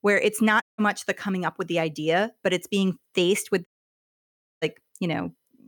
where it's not much the coming up with the idea, but it's being faced with this like, you know,